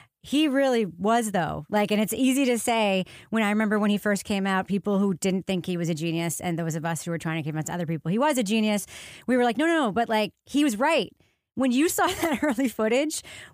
He really was though. Like, and it's easy to say when I remember when he first came out, people who didn't think he was a genius, and those of us who were trying to convince other people, he was a genius. We were like, no, no, no, but like he was right. When you saw that early footage,